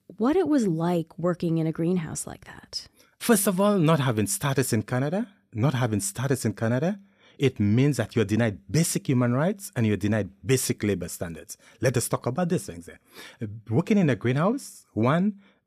what it was like working in a greenhouse like that? First of all, not having status in Canada, not having status in Canada. It means that you're denied basic human rights and you're denied basic labor standards. Let us talk about these things. Working in a greenhouse, one,